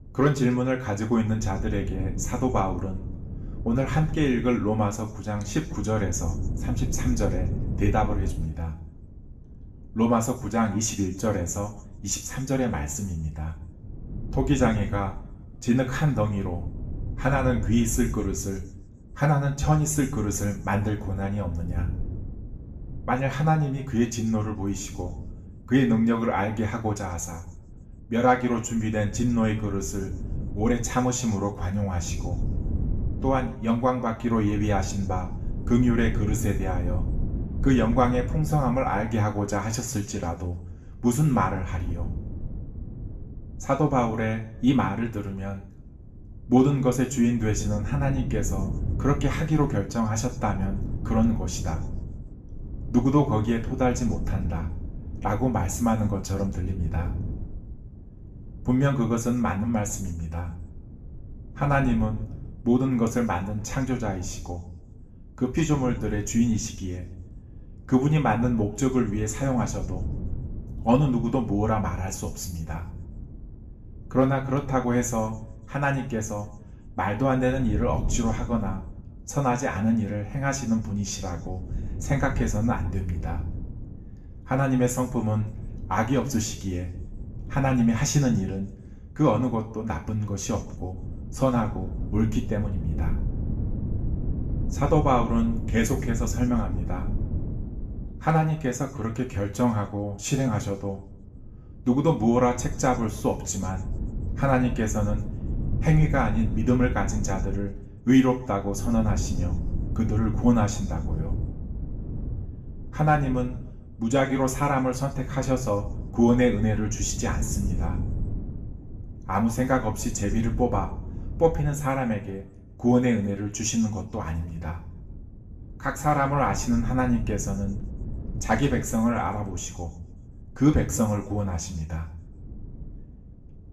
그런 질문을 가지고 있는 자들에게 사도 바울은 오늘 함께 읽을 로마서 9장 19절에서 33절에 대답을 해 줍니다. 로마서 9장 21절에서 23절의 말씀입니다. 토기장애가 진흙 한 덩이로 하나는 귀 있을 그릇을 하나는 천 있을 그릇을 만들 고난이 없느냐. 만일 하나님이 그의 진노를 보이시고 그의 능력을 알게 하고자 하사 멸하기로 준비된 진노의 그릇을 오래 참으심으로 관용하시고 또한 영광받기로 예비하신 바 극율의 그릇에 대하여 그 영광의 풍성함을 알게 하고자 하셨을지라도 무슨 말을 하리요. 사도 바울의 이 말을 들으면 모든 것의 주인 되시는 하나님께서 그렇게 하기로 결정하셨다면 그런 것이다. 누구도 거기에 토달지 못한다. 라고 말씀하는 것처럼 들립니다. 분명 그것은 맞는 말씀입니다. 하나님은 모든 것을 만든 창조자이시고 그 피조물들의 주인이시기에 그분이 만든 목적을 위해 사용하셔도 어느 누구도 무엇라 말할 수 없습니다. 그러나 그렇다고 해서 하나님께서 말도 안 되는 일을 억지로 하거나 선하지 않은 일을 행하시는 분이시라고 생각해서는 안 됩니다. 하나님의 성품은 악이 없으시기에 하나님의 하시는 일은 그 어느 것도 나쁜 것이 없고 선하고 옳기 때문입니다.사도바울은 계속해서 설명합니다.하나님께서 그렇게 결정하고 실행하셔도 누구도 무어라 책잡을 수 없지만 하나님께서는 행위가 아닌 믿음을 가진 자들을 의롭다고 선언하시며 그들을 구원하신다고요. 하나님은 무작위로 사람을 선택하셔서 구원의 은혜를 주시지 않습니다. 아무 생각 없이 제비를 뽑아 뽑히는 사람에게 구원의 은혜를 주시는 것도 아닙니다. 각 사람을 아시는 하나님께서는 자기 백성을 알아보시고 그 백성을 구원하십니다.